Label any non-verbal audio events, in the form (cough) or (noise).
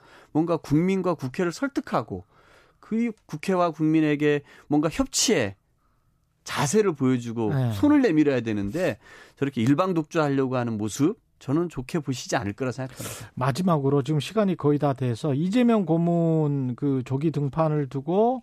뭔가 국민과 국회를 설득하고 그 국회와 국민에게 뭔가 협치의 자세를 보여주고 예. 손을 내밀어야 되는데 저렇게 일방 독주하려고 하는 모습, 저는 좋게 보시지 않을 거라 생각합니다. (laughs) 마지막으로 지금 시간이 거의 다 돼서 이재명 고문 그 조기 등판을 두고